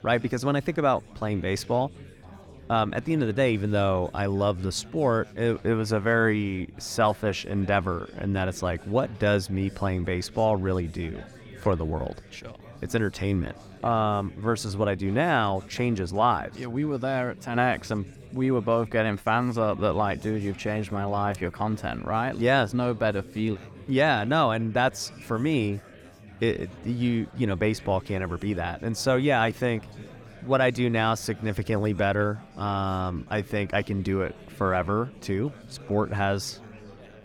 right? Because when I think about playing baseball, um, at the end of the day, even though I love the sport, it, it was a very selfish endeavor And that it's like, what does me playing baseball really do for the world? Sure. It's entertainment. Yeah. Um, versus what I do now changes lives. Yeah, we were there at 10X and we were both getting fans up that like, dude, you've changed my life, your content, right? Like, yeah, it's no better feeling. Yeah, no, and that's, for me, it, You, you know, baseball can't ever be that. And so, yeah, I think, what I do now is significantly better. Um, I think I can do it forever too. Sport yeah. has yeah,